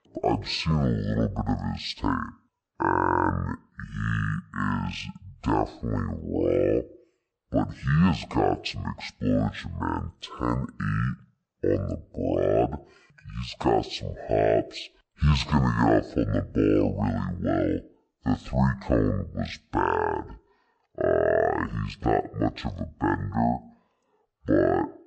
I've seen a little bit of his tape, and he is definitely raw. But he has got some explosion, man. 10'8 on the broad. He's got some hops. He's going to get off on the ball really well. The three cone was bad. Uh He's not much of a bender. But